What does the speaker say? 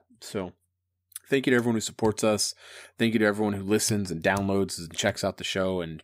So, thank you to everyone who supports us. Thank you to everyone who listens and downloads and checks out the show and